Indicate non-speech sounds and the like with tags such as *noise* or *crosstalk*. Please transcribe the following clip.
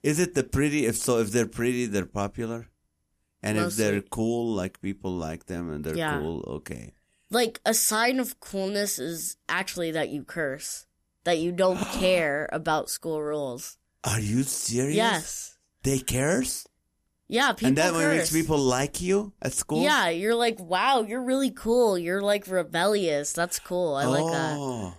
Is it the pretty? If so, if they're pretty, they're popular. And Most if they're sweet. cool, like people like them and they're yeah. cool, okay. Like a sign of coolness is actually that you curse. That you don't *sighs* care about school rules. Are you serious? Yes. They curse? Yeah, people And that curse. makes people like you at school? Yeah. You're like, wow, you're really cool. You're like rebellious. That's cool. I oh. like that.